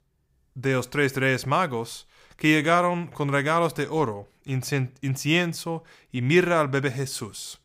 de los tres reyes magos, que llegaron con regalos de oro, incienso y mirra al bebé Jesús.